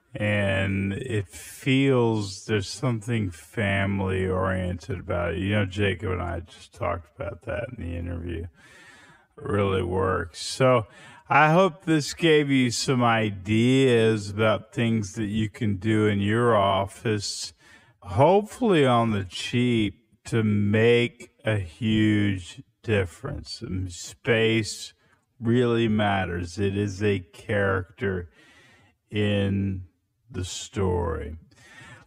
And it feels there's something family oriented about it. You know, Jacob and I just talked about that in the interview. It really works. So I hope this gave you some ideas about things that you can do in your office, hopefully on the cheap, to make a huge difference. And space really matters. It is a character in the story.